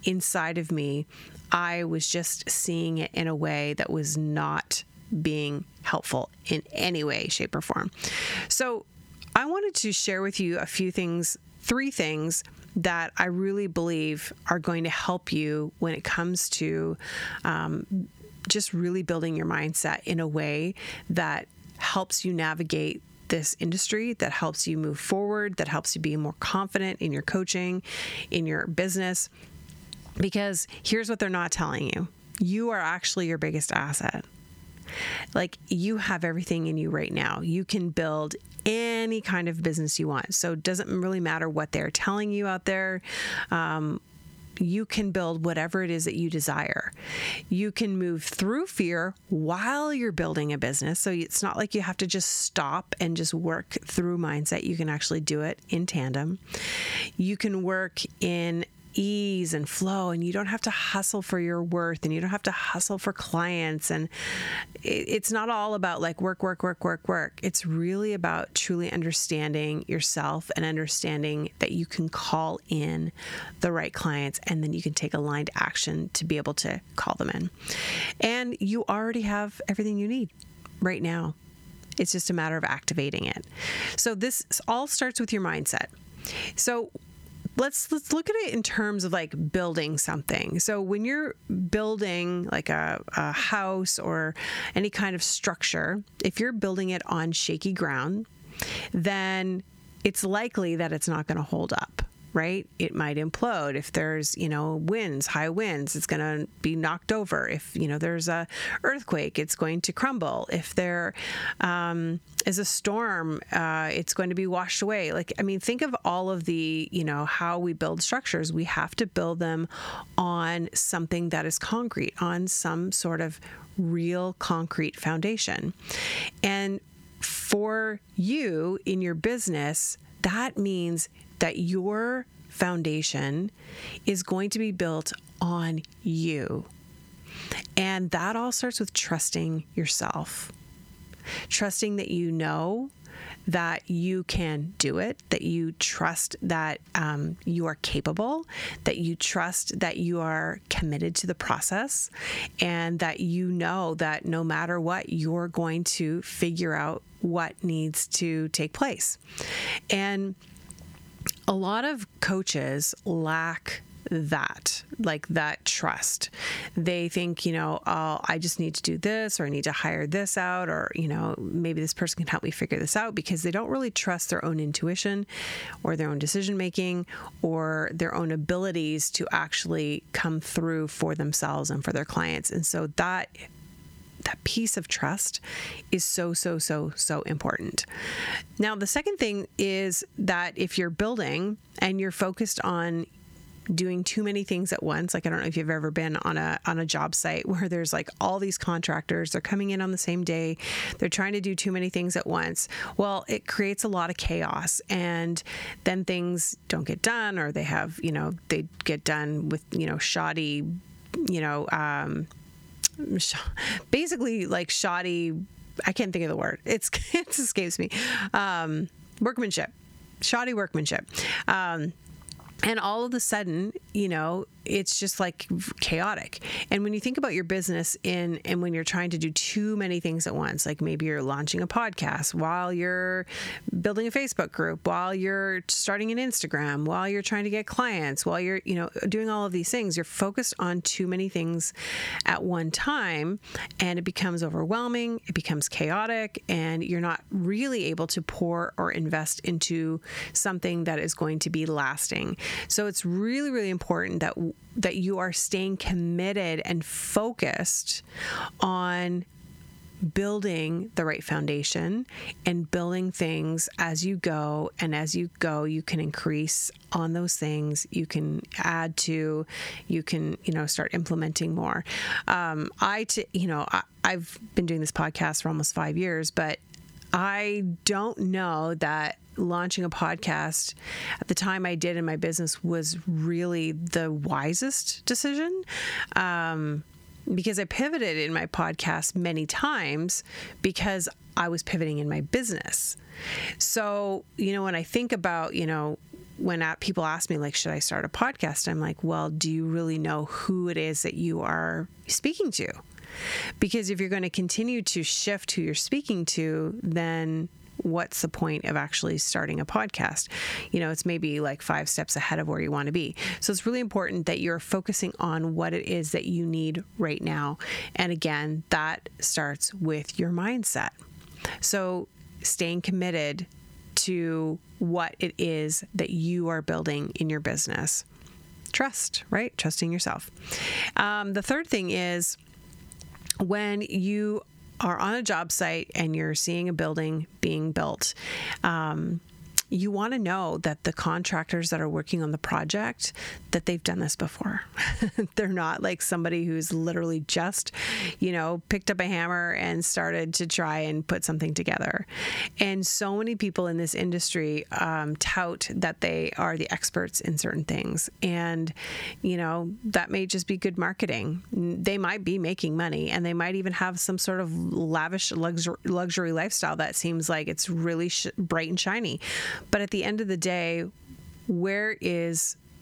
Inside of me, I was just seeing it in a way that was not being helpful in any way, shape, or form. So, I wanted to share with you a few things three things that I really believe are going to help you when it comes to um, just really building your mindset in a way that helps you navigate this industry, that helps you move forward, that helps you be more confident in your coaching, in your business. Because here's what they're not telling you you are actually your biggest asset. Like you have everything in you right now. You can build any kind of business you want. So it doesn't really matter what they're telling you out there. Um, you can build whatever it is that you desire. You can move through fear while you're building a business. So it's not like you have to just stop and just work through mindset. You can actually do it in tandem. You can work in Ease and flow, and you don't have to hustle for your worth, and you don't have to hustle for clients. And it's not all about like work, work, work, work, work. It's really about truly understanding yourself and understanding that you can call in the right clients and then you can take aligned action to be able to call them in. And you already have everything you need right now, it's just a matter of activating it. So, this all starts with your mindset. So, Let's, let's look at it in terms of like building something. So, when you're building like a, a house or any kind of structure, if you're building it on shaky ground, then it's likely that it's not going to hold up right it might implode if there's you know winds high winds it's going to be knocked over if you know there's a earthquake it's going to crumble if there um, is a storm uh, it's going to be washed away like i mean think of all of the you know how we build structures we have to build them on something that is concrete on some sort of real concrete foundation and for you in your business that means that your foundation is going to be built on you. And that all starts with trusting yourself. Trusting that you know that you can do it, that you trust that um, you are capable, that you trust that you are committed to the process, and that you know that no matter what, you're going to figure out what needs to take place. And a lot of coaches lack that, like that trust. They think, you know, oh I just need to do this or I need to hire this out or you know, maybe this person can help me figure this out because they don't really trust their own intuition or their own decision making or their own abilities to actually come through for themselves and for their clients. And so that that piece of trust is so, so, so, so important. Now the second thing is that if you're building and you're focused on doing too many things at once, like I don't know if you've ever been on a on a job site where there's like all these contractors, they're coming in on the same day, they're trying to do too many things at once. Well, it creates a lot of chaos, and then things don't get done, or they have you know they get done with you know shoddy, you know, um, sh- basically like shoddy. I can't think of the word. It's, it escapes me. Um, workmanship, shoddy workmanship. Um, and all of a sudden, you know, it's just like chaotic. And when you think about your business, in and when you're trying to do too many things at once, like maybe you're launching a podcast while you're building a Facebook group, while you're starting an Instagram, while you're trying to get clients, while you're, you know, doing all of these things, you're focused on too many things at one time and it becomes overwhelming, it becomes chaotic and you're not really able to pour or invest into something that is going to be lasting. So it's really really important that that you are staying committed and focused on building the right foundation and building things as you go and as you go you can increase on those things, you can add to you can, you know, start implementing more. Um, I, t- you know, I, I've been doing this podcast for almost five years, but I don't know that launching a podcast at the time I did in my business was really the wisest decision, um, because I pivoted in my podcast many times because I was pivoting in my business. So, you know, when I think about, you know. When at, people ask me, like, should I start a podcast? I'm like, well, do you really know who it is that you are speaking to? Because if you're going to continue to shift who you're speaking to, then what's the point of actually starting a podcast? You know, it's maybe like five steps ahead of where you want to be. So it's really important that you're focusing on what it is that you need right now. And again, that starts with your mindset. So staying committed to. What it is that you are building in your business. Trust, right? Trusting yourself. Um, the third thing is when you are on a job site and you're seeing a building being built, um, you want to know that the contractors that are working on the project that they've done this before they're not like somebody who's literally just you know picked up a hammer and started to try and put something together and so many people in this industry um, tout that they are the experts in certain things and you know that may just be good marketing they might be making money and they might even have some sort of lavish lux- luxury lifestyle that seems like it's really sh- bright and shiny but at the end of the day where is